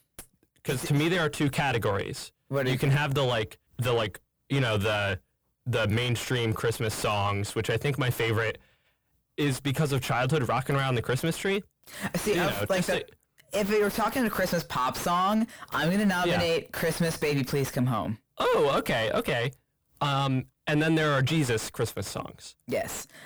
because to me, there are two categories what are you it? can have the like the like you know the the mainstream Christmas songs, which I think my favorite is because of childhood rocking around the Christmas tree. I see you know, like the, a, if you're we talking a Christmas pop song, I'm gonna nominate yeah. Christmas baby, please come home. oh, okay, okay um and then there are jesus christmas songs yes